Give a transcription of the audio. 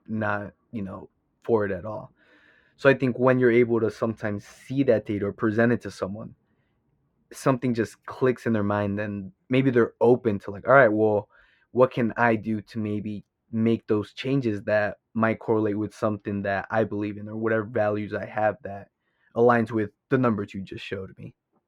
not, you know, for it at all. So, I think when you're able to sometimes see that data or present it to someone, something just clicks in their mind. And maybe they're open to, like, all right, well, what can I do to maybe make those changes that might correlate with something that I believe in or whatever values I have that aligns with the numbers you just showed me?